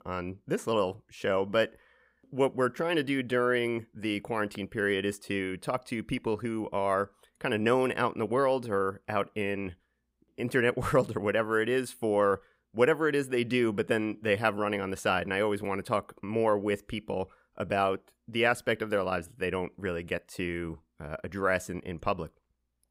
on this little show. But what we're trying to do during the quarantine period is to talk to people who are kind of known out in the world or out in internet world or whatever it is for whatever it is they do, but then they have running on the side. and i always want to talk more with people about the aspect of their lives that they don't really get to uh, address in, in public.